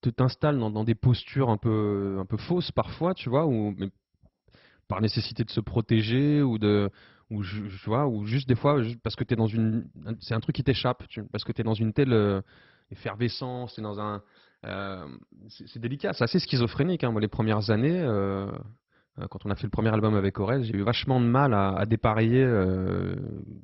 te t'installe dans, dans des postures un peu un peu fausses parfois, tu vois ou par nécessité de se protéger ou de ou je, je vois ou juste des fois parce que t'es dans une c'est un truc qui t'échappe tu vois, parce que t'es dans une telle effervescence c'est dans un euh, c'est, c'est délicat ça c'est assez schizophrénique hein. moi les premières années euh, quand on a fait le premier album avec Aurel, j'ai eu vachement de mal à, à dépareiller euh,